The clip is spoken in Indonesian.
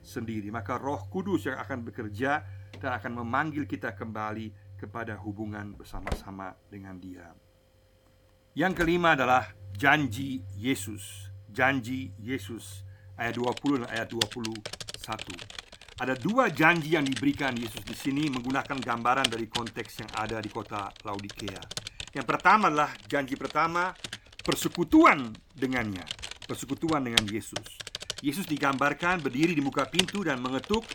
sendiri Maka roh kudus yang akan bekerja Dan akan memanggil kita kembali Kepada hubungan bersama-sama dengan dia Yang kelima adalah Janji Yesus Janji Yesus Ayat 20 dan ayat 21 Ada dua janji yang diberikan Yesus di sini Menggunakan gambaran dari konteks yang ada di kota Laodikea Yang pertama adalah janji pertama Persekutuan dengannya Persekutuan dengan Yesus Yesus digambarkan berdiri di muka pintu dan mengetuk,